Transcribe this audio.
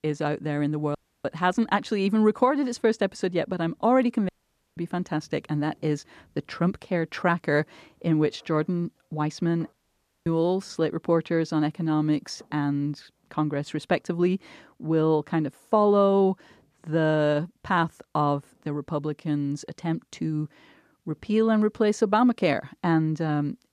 is out there in the world, but hasn't actually even recorded its first episode yet. But I'm already convinced be fantastic. And that is the Trump Care Tracker, in which Jordan Weissman Newell, slate reporters on economics and Congress respectively, will kind of follow the path of the Republicans' attempt to. Repeal and replace Obamacare. And um,